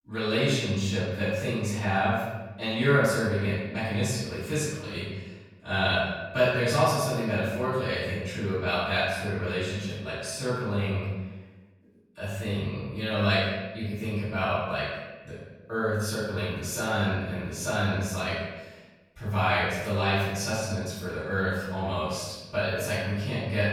relationship that things have, and you're observing it mechanistically, physically. Uh, but there's also something metaphorically, I think, true about that sort of relationship, like circling a thing. You know, like you could think about like the earth circling the sun, and the sun is like provides the life and sustenance for the earth almost. But it's like we can't get